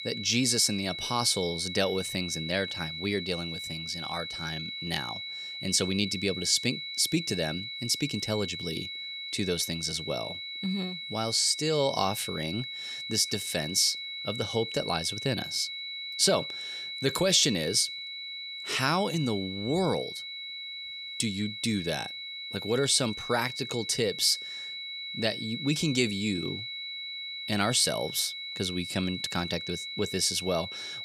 that Jesus and the apostles dealt with things in their time, we are dealing with things in our time now. And so we need to be able to speak, speak to them and speak intelligibly to those things as well, mm-hmm. while still offering this defense of the hope that lies within us. So. The question is, how in the world do you do that? Like, what are some practical tips that you, we can give you and ourselves, because we come into contact with, with this as well?